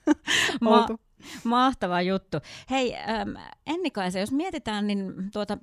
Mä... Oltu. Mahtava juttu. Hei, ähm, jos mietitään niin tuota